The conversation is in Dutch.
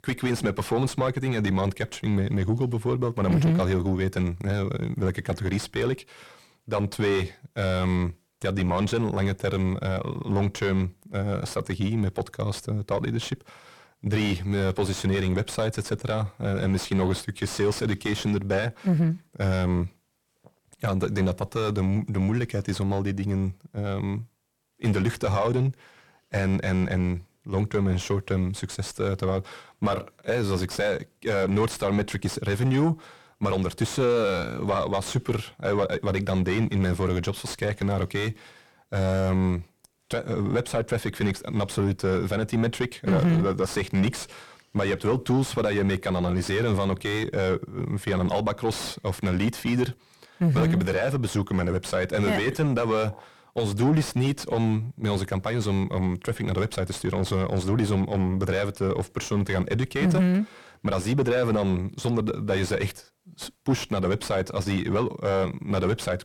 quick wins met performance marketing en demand capturing met, met Google bijvoorbeeld. Maar dan mm-hmm. moet je ook al heel goed weten hè, in welke categorie speel ik. Dan twee, um, ja, demand gen, lange term, uh, long term uh, strategie met podcast, uh, taalleadership. Drie, uh, positionering, websites, et cetera. Uh, en misschien nog een stukje sales education erbij. Ik mm-hmm. um, ja, d- denk dat dat de, de, mo- de moeilijkheid is om al die dingen. Um, in de lucht te houden en, en, en long-term en short-term succes te houden. Maar hè, zoals ik zei, uh, NoordStar metric is revenue, maar ondertussen uh, wat, wat super, hè, wat, wat ik dan deed in mijn vorige jobs, was kijken naar oké, okay, um, tra- website traffic vind ik een absolute vanity metric, mm-hmm. dat, dat, dat zegt niks, maar je hebt wel tools waar je mee kan analyseren van oké, okay, uh, via een albacross of een lead feeder, mm-hmm. welke bedrijven bezoeken mijn website en we ja. weten dat we ons doel is niet om met onze campagnes om, om traffic naar de website te sturen. Onze, ons doel is om, om bedrijven te, of personen te gaan educeren. Mm-hmm. Maar als die bedrijven dan, zonder de, dat je ze echt pusht naar de website, als die wel uh, naar de website